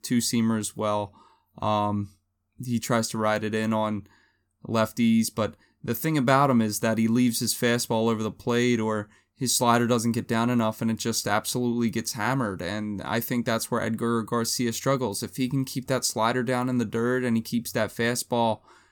two-seamer as well um he tries to ride it in on lefties but the thing about him is that he leaves his fastball over the plate or his slider doesn't get down enough and it just absolutely gets hammered and i think that's where edgar garcia struggles if he can keep that slider down in the dirt and he keeps that fastball